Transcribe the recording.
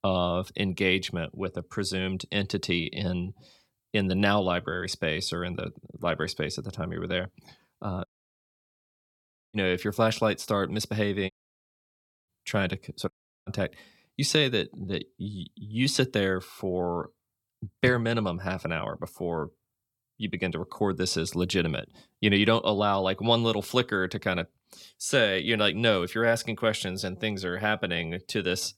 of engagement with a presumed entity in in the now library space or in the library space at the time you were there. Uh, you know if your flashlights start misbehaving trying to c- sort contact, you say that that y- you sit there for bare minimum half an hour before. You begin to record this as legitimate. You know, you don't allow like one little flicker to kind of say you know, like, no. If you're asking questions and things are happening to this